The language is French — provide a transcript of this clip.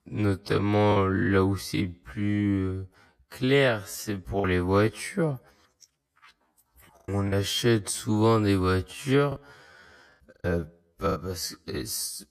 notamment là où c'est plus clair, c'est pour les voitures. On achète souvent des voitures. Euh, pas parce que,